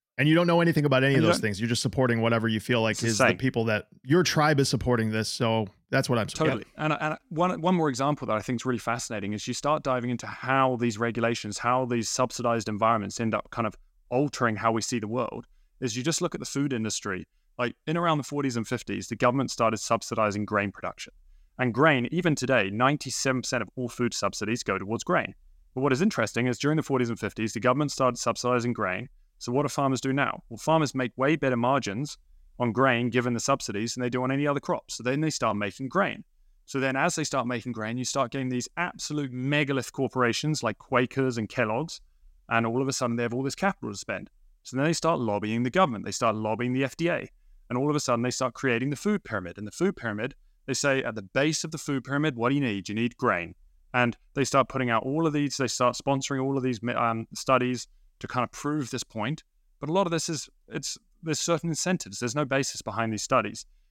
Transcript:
and you don't know anything about any of those things. You're just supporting whatever you feel like it's is the, the people that your tribe is supporting. This, so that's what I'm supporting. totally. Yeah. And, and one one more example that I think is really fascinating is you start diving into how these regulations, how these subsidized environments end up kind of altering how we see the world is you just look at the food industry, like in around the 40s and 50s, the government started subsidizing grain production. And grain, even today, 97% of all food subsidies go towards grain. But what is interesting is during the 40s and 50s, the government started subsidizing grain. So what do farmers do now? Well farmers make way better margins on grain given the subsidies than they do on any other crops. So then they start making grain. So then as they start making grain, you start getting these absolute megalith corporations like Quakers and Kellogg's and all of a sudden they have all this capital to spend. So then they start lobbying the government. They start lobbying the FDA. And all of a sudden they start creating the food pyramid. And the food pyramid, they say, at the base of the food pyramid, what do you need? You need grain. And they start putting out all of these. They start sponsoring all of these um, studies to kind of prove this point. But a lot of this is, its there's certain incentives. There's no basis behind these studies.